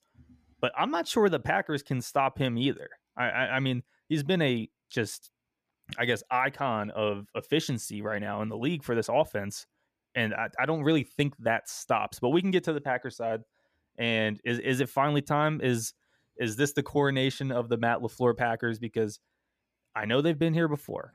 But I'm not sure the Packers can stop him either. I, I, I mean, he's been a just, I guess, icon of efficiency right now in the league for this offense, and I, I don't really think that stops. But we can get to the Packers side, and is, is it finally time? Is is this the coronation of the Matt Lafleur Packers? Because I know they've been here before,